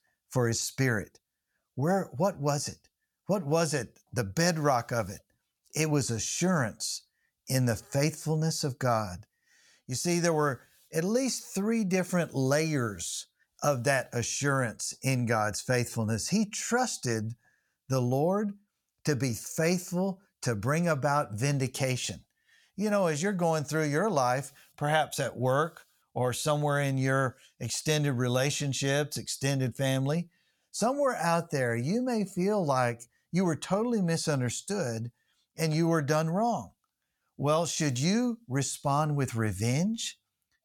for his spirit. Where, what was it? What was it? The bedrock of it. It was assurance in the faithfulness of God. You see, there were at least three different layers of that assurance in God's faithfulness. He trusted the Lord to be faithful to bring about vindication. You know, as you're going through your life, perhaps at work or somewhere in your extended relationships, extended family, somewhere out there, you may feel like you were totally misunderstood and you were done wrong. Well, should you respond with revenge?